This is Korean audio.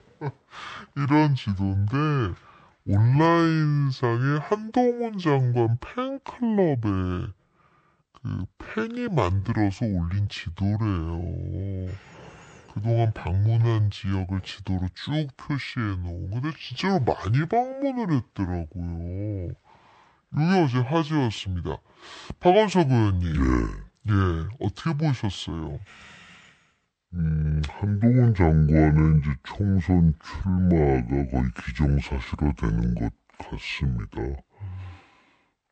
이런 지도인데, 온라인상에 한동훈 장관 팬클럽에 그 팬이 만들어서 올린 지도래요. 그동안 방문한 지역을 지도로 쭉 표시해 놓은. 근데 진짜로 많이 방문을 했더라고요. 이게 어제 화제였습니다. 박원석 의원님, 네. 예, 어떻게 보셨어요? 음, 한동훈 장관의 이제 총선 출마가 거의 기정사실화되는 것 같습니다. 음.